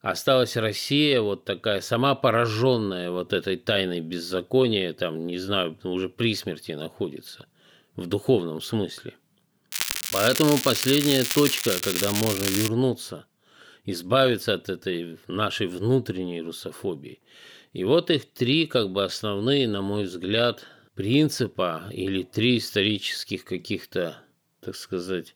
осталась Россия вот такая сама пораженная вот этой тайной беззакония, там, не знаю, уже при смерти находится в духовном смысле. Поэтому последняя точка, когда можно вернуться, избавиться от этой нашей внутренней русофобии. И вот их три как бы основные, на мой взгляд, принципа или три исторических каких-то, так